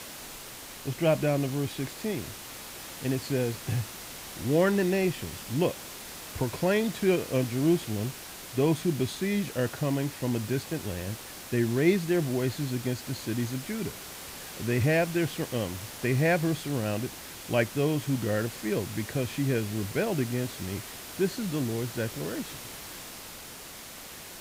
Let's drop down to verse 16 and it says warn the nations look proclaim to uh, Jerusalem those who besiege are coming from a distant land they raise their voices against the cities of Judah they have their um, they have her surrounded like those who guard a field because she has rebelled against me this is the lord's declaration